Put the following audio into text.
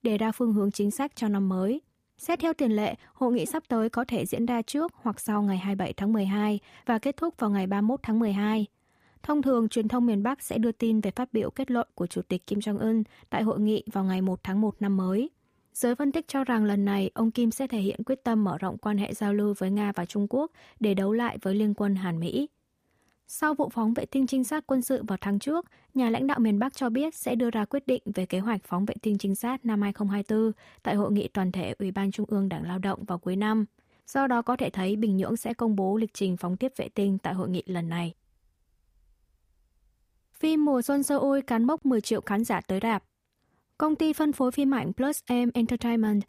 đề ra phương hướng chính sách cho năm mới. Xét theo tiền lệ, hội nghị sắp tới có thể diễn ra trước hoặc sau ngày 27 tháng 12 và kết thúc vào ngày 31 tháng 12. Thông thường truyền thông miền Bắc sẽ đưa tin về phát biểu kết luận của chủ tịch Kim Jong Un tại hội nghị vào ngày 1 tháng 1 năm mới. Giới phân tích cho rằng lần này, ông Kim sẽ thể hiện quyết tâm mở rộng quan hệ giao lưu với Nga và Trung Quốc để đấu lại với liên quân Hàn Mỹ. Sau vụ phóng vệ tinh trinh sát quân sự vào tháng trước, nhà lãnh đạo miền Bắc cho biết sẽ đưa ra quyết định về kế hoạch phóng vệ tinh trinh sát năm 2024 tại Hội nghị Toàn thể Ủy ban Trung ương Đảng Lao động vào cuối năm. Do đó có thể thấy Bình Nhưỡng sẽ công bố lịch trình phóng tiếp vệ tinh tại hội nghị lần này. Phim Mùa Xuân Sơ Ui cán mốc 10 triệu khán giả tới đạp Công ty phân phối phim ảnh Plus M Entertainment